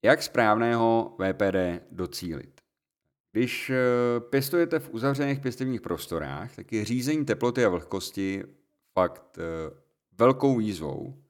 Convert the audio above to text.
jak správného VPD docílit? Když pěstujete v uzavřených pěstivních prostorách, tak je řízení teploty a vlhkosti fakt velkou výzvou,